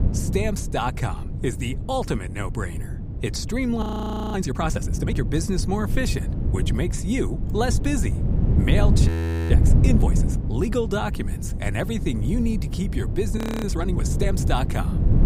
Stamps.com is the ultimate no brainer. It streamlines your processes to make your business more efficient, which makes you less busy. Mail checks, invoices, legal documents, and everything you need to keep your business running with Stamps.com